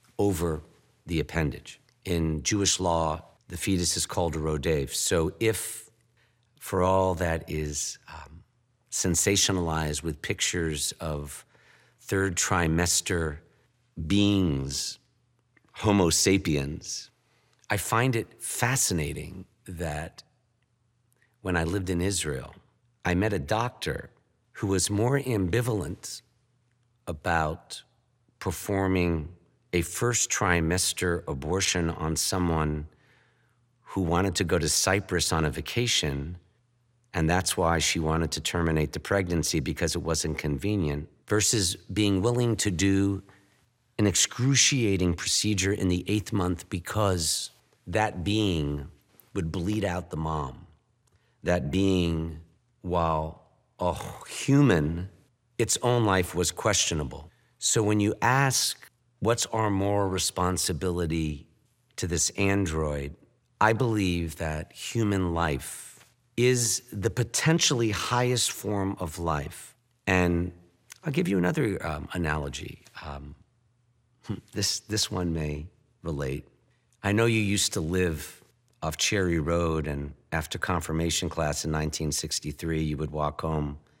over the appendage. In Jewish law, the fetus is called a rodef. So, if, for all that is um, sensationalized with pictures of third trimester. Beings, Homo sapiens. I find it fascinating that when I lived in Israel, I met a doctor who was more ambivalent about performing a first trimester abortion on someone who wanted to go to Cyprus on a vacation, and that's why she wanted to terminate the pregnancy because it wasn't convenient, versus being willing to do. An excruciating procedure in the eighth month because that being would bleed out the mom. That being, while a human, its own life was questionable. So, when you ask what's our moral responsibility to this android, I believe that human life is the potentially highest form of life. And I'll give you another um, analogy. Um, this, this one may relate. I know you used to live off Cherry Road, and after confirmation class in 1963, you would walk home